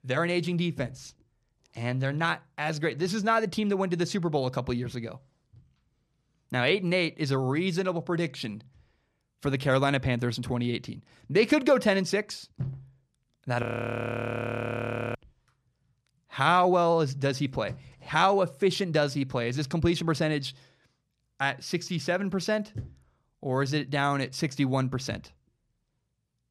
they're an aging defense and they're not as great. This is not the team that went to the Super Bowl a couple years ago. Now, eight and eight is a reasonable prediction for the Carolina Panthers in 2018. They could go 10 and six. That How well is, does he play? How efficient does he play? Is his completion percentage at 67% or is it down at 61%?